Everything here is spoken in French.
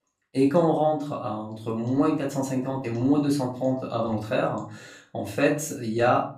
Et quand on rentre à entre moins 450 et moins 230 avant notre ère, en fait, il y a